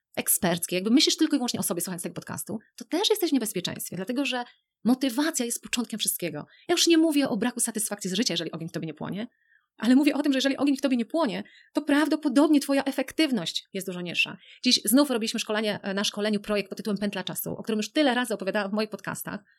eksperckiej, jakby myślisz tylko i wyłącznie o sobie, słuchając tego podcastu, to też jesteś w niebezpieczeństwie, dlatego że. Motywacja jest początkiem wszystkiego. Ja już nie mówię o braku satysfakcji z życia, jeżeli ogień w Tobie nie płonie, ale mówię o tym, że jeżeli ogień w Tobie nie płonie, to prawdopodobnie Twoja efektywność jest dużo niższa. Dziś znów robiliśmy szkolenie na szkoleniu projekt pod tytułem "Pętla czasu", o którym już tyle razy opowiadałam w moich podcastach,